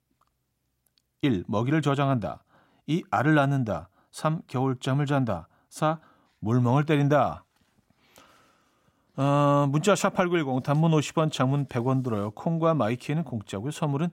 1. 먹이를 저장한다. 2. 알을 낳는다. 3. 겨울잠을 잔다. 4. 물멍을 때린다. 어, 문자 샷8910 단문 50원 장문 100원 들어요 콩과 마이키에는 공짜고 선물은